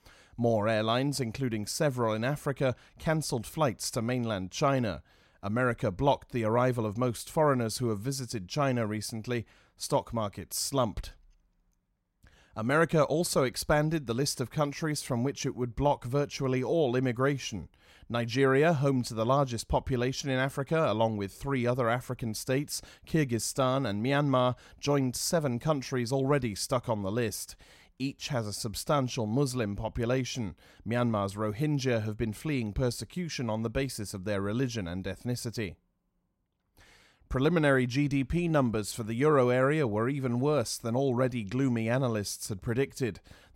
More airlines, including several in Africa, cancelled flights to mainland China. America blocked the arrival of most foreigners who have visited China recently. Stock markets slumped. America also expanded the list of countries from which it would block virtually all immigration. Nigeria, home to the largest population in Africa, along with three other African states, Kyrgyzstan and Myanmar, joined seven countries already stuck on the list. Each has a substantial Muslim population. Myanmar's Rohingya have been fleeing persecution on the basis of their religion and ethnicity. Preliminary GDP numbers for the euro area were even worse than already gloomy analysts had predicted.